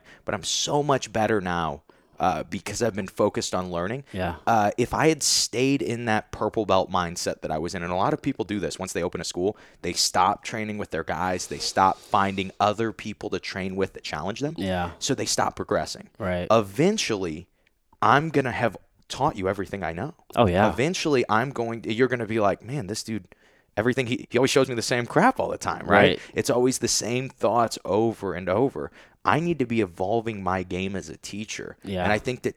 but i'm so much better now uh, because I've been focused on learning. Yeah. Uh, if I had stayed in that purple belt mindset that I was in, and a lot of people do this once they open a school, they stop training with their guys, they stop finding other people to train with that challenge them. Yeah. So they stop progressing. Right. Eventually, I'm gonna have taught you everything I know. Oh yeah. Eventually, I'm going. To, you're gonna be like, man, this dude. Everything he he always shows me the same crap all the time, right? right. It's always the same thoughts over and over i need to be evolving my game as a teacher yeah. and i think that